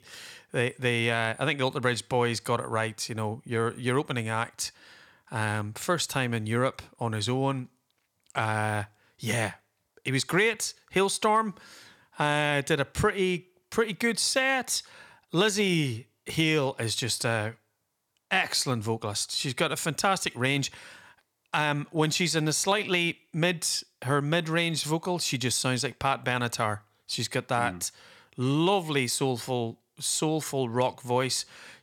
the, uh, I think the Ultra Bridge boys got it right. You know, your, your opening act, um, first time in Europe on his own. Uh, yeah, it was great. Hailstorm. Uh, did a pretty pretty good set Lizzie Heal is just an excellent vocalist she's got a fantastic range um when she 's in the slightly mid her mid range vocal she just sounds like pat Benatar she's got that mm. lovely soulful soulful rock voice.